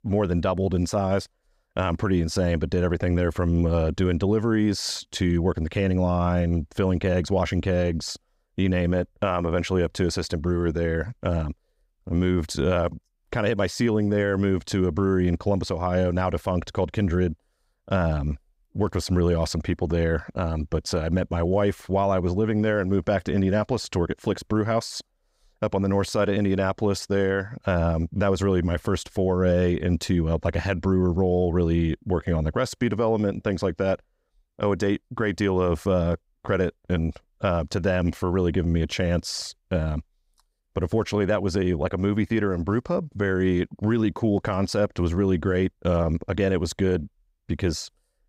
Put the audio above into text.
more than doubled in size um, pretty insane but did everything there from uh, doing deliveries to working the canning line filling kegs washing kegs you name it um, eventually up to assistant brewer there um, moved uh, kind of hit my ceiling there moved to a brewery in columbus ohio now defunct called kindred um, Worked with some really awesome people there, um, but uh, I met my wife while I was living there and moved back to Indianapolis to work at Flick's Brewhouse up on the north side of Indianapolis there. Um, that was really my first foray into uh, like a head brewer role, really working on the like, recipe development and things like that. Oh, a de- great deal of uh, credit and uh, to them for really giving me a chance. Uh, but unfortunately, that was a like a movie theater and brew pub. Very, really cool concept. It was really great. Um, again, it was good because...